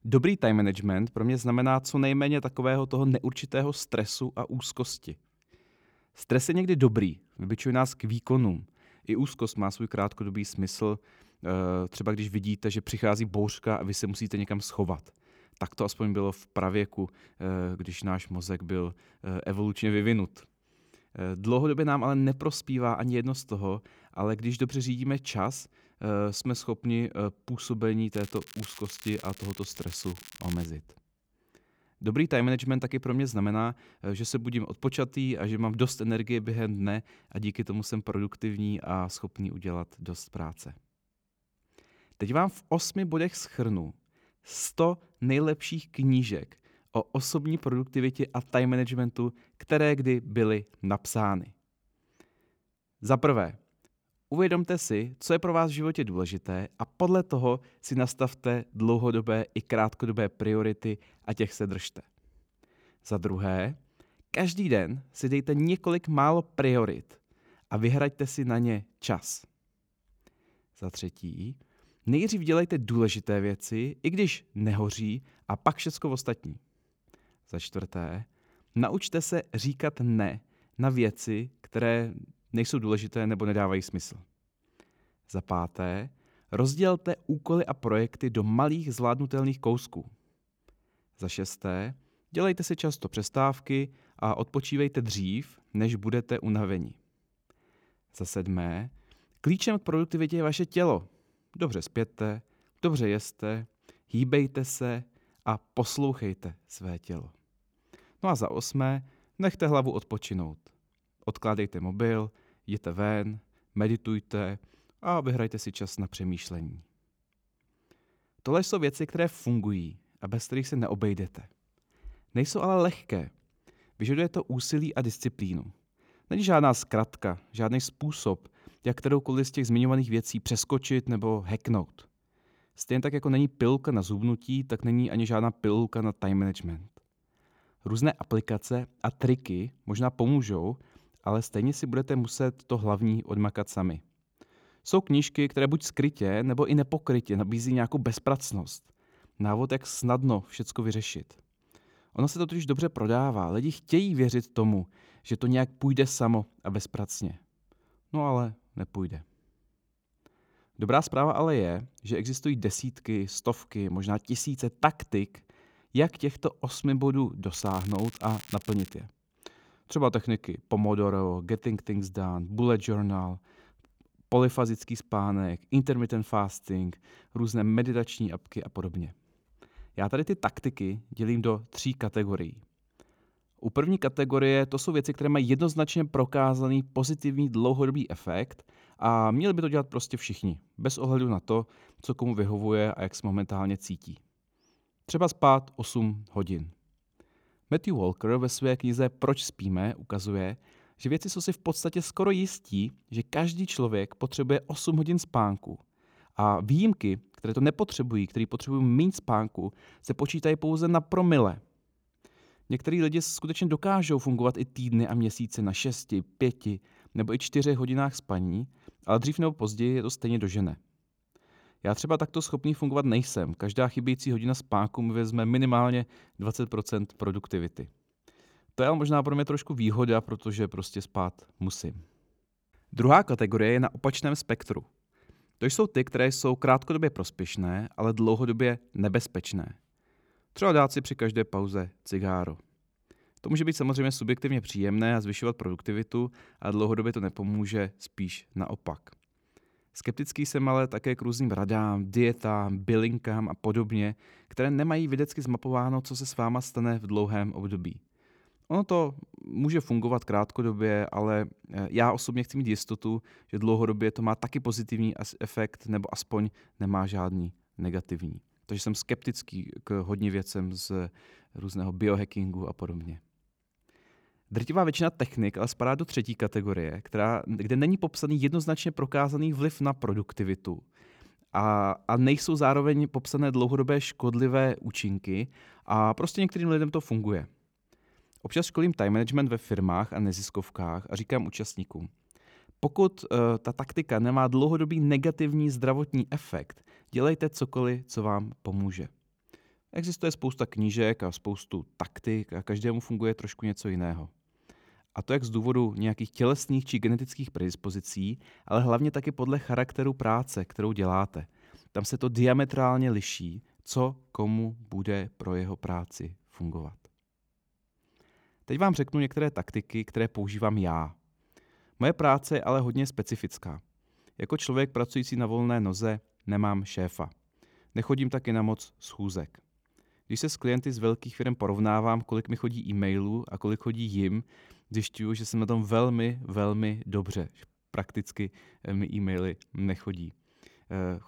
Dobrý time management pro mě znamená co nejméně takového toho neurčitého stresu a úzkosti. Stres je někdy dobrý, vybičuje nás k výkonům. I úzkost má svůj krátkodobý smysl, Třeba když vidíte, že přichází bouřka a vy se musíte někam schovat. Tak to aspoň bylo v pravěku, když náš mozek byl evolučně vyvinut. Dlouhodobě nám ale neprospívá ani jedno z toho, ale když dobře řídíme čas, jsme schopni působení této úzkosti a tohoto stresu omezit. Dobrý time management taky pro mě znamená, že se budím odpočatý a že mám dost energie během dne a díky tomu jsem produktivní a schopný udělat dost práce. Teď vám v osmi bodech schrnu 100 nejlepších knížek o osobní produktivitě a time managementu, které kdy byly napsány. Za prvé, uvědomte si, co je pro vás v životě důležité, a podle toho si nastavte dlouhodobé i krátkodobé priority a těch se držte. Za druhé, každý den si dejte několik málo priorit a vyhraďte si na ně čas. Za třetí, Nejdřív dělejte důležité věci, i když nehoří, a pak všecko ostatní. Za čtvrté, naučte se říkat ne na věci, které nejsou důležité nebo nedávají smysl. Za páté, rozdělte úkoly a projekty do malých zvládnutelných kousků. Za šesté, dělejte si často přestávky a odpočívejte dřív, než budete unaveni. Za sedmé, klíčem k produktivitě je vaše tělo dobře zpěte, dobře jeste, hýbejte se a poslouchejte své tělo. No a za osmé, nechte hlavu odpočinout. Odkládejte mobil, jděte ven, meditujte a vyhrajte si čas na přemýšlení. Tohle jsou věci, které fungují a bez kterých se neobejdete. Nejsou ale lehké. Vyžaduje to úsilí a disciplínu, Není žádná zkratka, žádný způsob, jak kteroukoliv z těch zmiňovaných věcí přeskočit nebo hacknout. Stejně tak, jako není pilka na zubnutí, tak není ani žádná pilka na time management. Různé aplikace a triky možná pomůžou, ale stejně si budete muset to hlavní odmakat sami. Jsou knížky, které buď skrytě nebo i nepokrytě nabízí nějakou bezpracnost. Návod, jak snadno všechno vyřešit, Ono se totiž dobře prodává, lidi chtějí věřit tomu, že to nějak půjde samo a bezpracně. No ale nepůjde. Dobrá zpráva ale je, že existují desítky, stovky, možná tisíce taktik, jak těchto osmi bodů dosáhnout a naplnit je. Třeba techniky Pomodoro, Getting Things Done, Bullet Journal, polifazický spánek, intermittent fasting, různé meditační apky a podobně. Já tady ty taktiky dělím do tří kategorií. U první kategorie to jsou věci, které mají jednoznačně prokázaný pozitivní dlouhodobý efekt a měli by to dělat prostě všichni, bez ohledu na to, co komu vyhovuje a jak se momentálně cítí. Třeba spát 8 hodin. Matthew Walker ve své knize Proč spíme ukazuje, že věci jsou si v podstatě skoro jistí, že každý člověk potřebuje 8 hodin spánku, a výjimky, které to nepotřebují, které potřebují mít spánku, se počítají pouze na promile. Některý lidi skutečně dokážou fungovat i týdny a měsíce na šesti, pěti nebo i 4 hodinách spaní, ale dřív nebo později je to stejně dožené. Já třeba takto schopný fungovat nejsem. Každá chybějící hodina spánku mi vezme minimálně 20% produktivity. To je možná pro mě trošku výhoda, protože prostě spát musím. Druhá kategorie je na opačném spektru. To jsou ty, které jsou krátkodobě prospěšné, ale dlouhodobě nebezpečné. Třeba dát si při každé pauze cigáru. To může být samozřejmě subjektivně příjemné a zvyšovat produktivitu a dlouhodobě to nepomůže spíš naopak. Skeptický jsem ale také k různým radám, dietám, bylinkám a podobně, které nemají vědecky zmapováno, co se s váma stane v dlouhém období. Ono to může fungovat krátkodobě, ale já osobně chci mít jistotu, že dlouhodobě to má taky pozitivní efekt nebo aspoň nemá žádný negativní. Takže jsem skeptický k hodně věcem z různého biohackingu a podobně. Drtivá většina technik ale spadá do třetí kategorie, která, kde není popsaný jednoznačně prokázaný vliv na produktivitu. A, a nejsou zároveň popsané dlouhodobé škodlivé účinky a prostě některým lidem to funguje. Občas školím time management ve firmách a neziskovkách a říkám účastníkům, pokud ta taktika nemá dlouhodobý negativní zdravotní efekt, dělejte cokoliv, co vám pomůže. Existuje spousta knížek a spoustu taktik a každému funguje trošku něco jiného. A to jak z důvodu nějakých tělesných či genetických predispozicí, ale hlavně taky podle charakteru práce, kterou děláte. Tam se to diametrálně liší, co komu bude pro jeho práci fungovat. Teď vám řeknu některé taktiky, které používám já. Moje práce je ale hodně specifická. Jako člověk pracující na volné noze nemám šéfa. Nechodím taky na moc schůzek. Když se s klienty z velkých firm porovnávám, kolik mi chodí e-mailů a kolik chodí jim, zjišťuju, že jsem na tom velmi, velmi dobře. Prakticky mi e-maily nechodí.